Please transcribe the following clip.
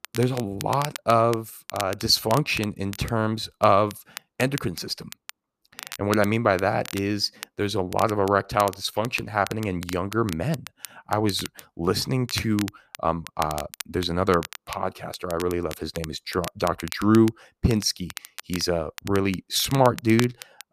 there's a lot of uh, dysfunction in terms of endocrine system. And what I mean by that is there's a lot of erectile dysfunction happening in younger men. I was listening to, um, uh, there's another podcaster I really love. His name is Dr. Dr. Drew Pinsky. He's a really smart dude.